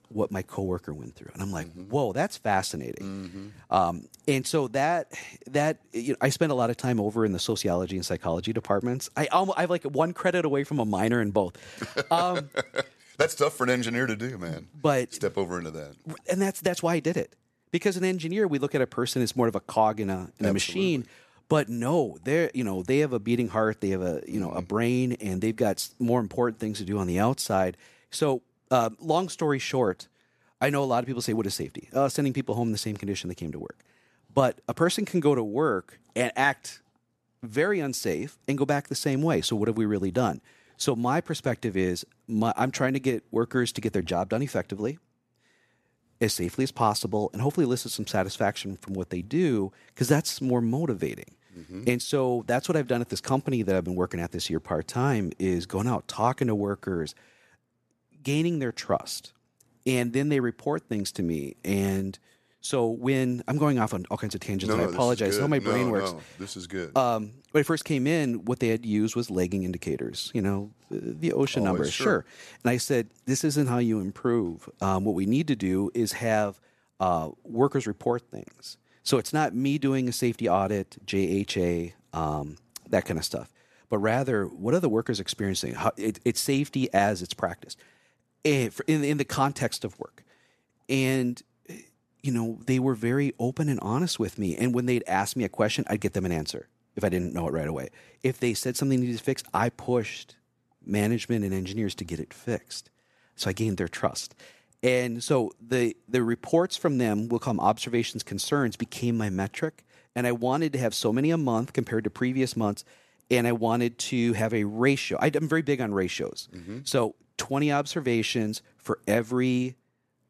what my coworker went through. And I'm like, mm-hmm. whoa, that's fascinating. Mm-hmm. Um, and so that that you know, I spent a lot of time over in the sociology and psychology departments. I I have like one credit away from a minor in both. Um, that's tough for an engineer to do, man. But step over into that, and that's that's why I did it. Because an engineer, we look at a person as more of a cog in a, in a machine. But no, they're, you know, they have a beating heart, they have a, you know, a brain, and they've got more important things to do on the outside. So, uh, long story short, I know a lot of people say, What is safety? Uh, sending people home in the same condition they came to work. But a person can go to work and act very unsafe and go back the same way. So, what have we really done? So, my perspective is my, I'm trying to get workers to get their job done effectively as safely as possible and hopefully elicit some satisfaction from what they do cuz that's more motivating. Mm-hmm. And so that's what I've done at this company that I've been working at this year part-time is going out talking to workers, gaining their trust, and then they report things to me and so when i'm going off on all kinds of tangents no, and i no, apologize how my brain works this is good, I no, no, this is good. Um, when i first came in what they had used was lagging indicators you know the, the ocean oh, numbers sure and i said this isn't how you improve um, what we need to do is have uh, workers report things so it's not me doing a safety audit jha um, that kind of stuff but rather what are the workers experiencing how it, it's safety as it's practiced if, in, in the context of work and you know, they were very open and honest with me. And when they'd ask me a question, I'd get them an answer. If I didn't know it right away, if they said something needed to fix, I pushed management and engineers to get it fixed. So I gained their trust, and so the the reports from them will come observations, concerns became my metric. And I wanted to have so many a month compared to previous months, and I wanted to have a ratio. I'm very big on ratios. Mm-hmm. So 20 observations for every